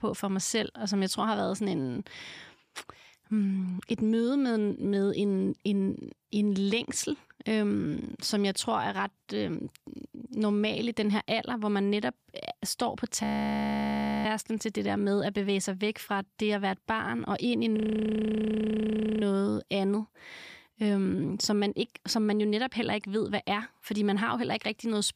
for mig selv, og som jeg tror har været sådan en. Et møde med, med en. en en længsel, øhm, som jeg tror er ret øhm, normal i den her alder, hvor man netop står på tærslen til det der med at bevæge sig væk fra det at være et barn og ind i noget andet, øhm, som, man ikke, som man jo netop heller ikke ved, hvad er. Fordi man har jo heller ikke rigtig noget